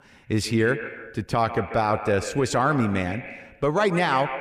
is here to talk about Swiss Army Man, but right now,